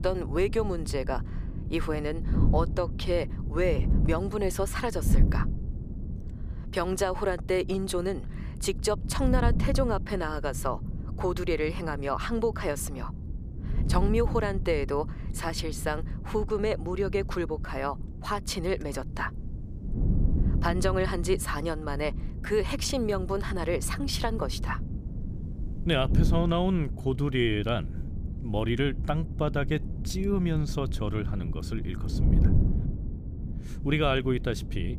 외교 문제가 이후에는 어떻게 왜 명분에서 사라졌을까? 병자호란 때 인조는 직접 청나라 태종 앞에 나아가서 고두례를 행하며 항복하였으며 정묘호란 때에도 사실상 후금의 무력에 굴복하여 화친을 맺었다. 반정을 한지 4년 만에 그 핵심 명분 하나를 상실한 것이다. 내 네, 앞에서 나온 고두례란 머리를 땅바닥에 찌우면서 절을 하는 것을 읽었습니다 우리가 알고 있다시피